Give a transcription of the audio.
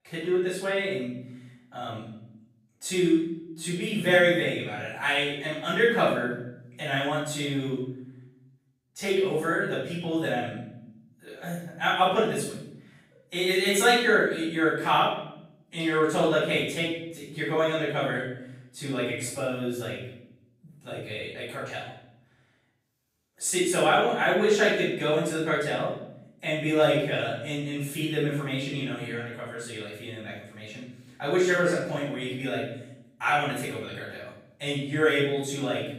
could do it this way, and um, to. To be very vague about it, I am undercover, and I want to take over the people that I'm. Uh, I'll put it this way: it, it's like you're you're a cop, and you were told like, "Hey, take, take you're going undercover to like expose like like a, a cartel." See, so I want. I wish I could go into the cartel and be like, uh, and and feed them information. You know, you're undercover, so you're like feeding them back information. I wish there was a point where you could be like. I want to take over the cartel, and you're able to like